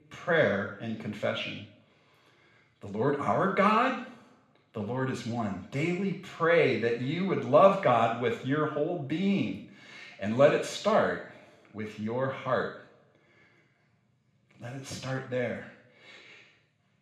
prayer and confession. The Lord our God, the Lord is one. Daily pray that you would love God with your whole being and let it start with your heart. Let it start there.